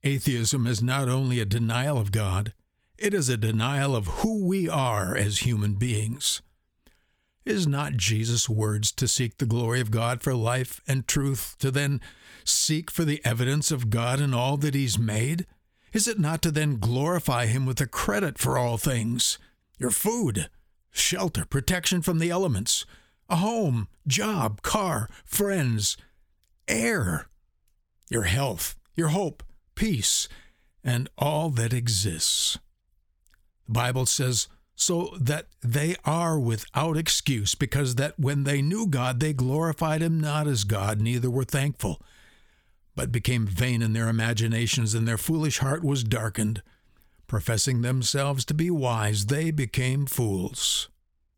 Atheism is not only a denial of God, it is a denial of who we are as human beings. It is not Jesus' words to seek the glory of God for life and truth to then Seek for the evidence of God in all that He's made? Is it not to then glorify Him with a credit for all things? Your food, shelter, protection from the elements, a home, job, car, friends, air, your health, your hope, peace, and all that exists. The Bible says, So that they are without excuse because that when they knew God they glorified Him not as God, neither were thankful but became vain in their imaginations and their foolish heart was darkened professing themselves to be wise they became fools